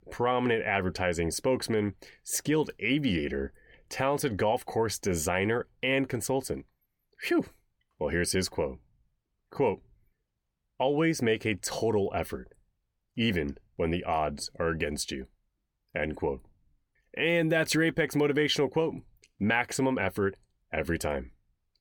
prominent advertising spokesman, skilled aviator, talented golf course designer and consultant. Phew. Well here's his quote. Quote Always make a total effort, even when the odds are against you. End quote. And that's your Apex motivational quote maximum effort every time.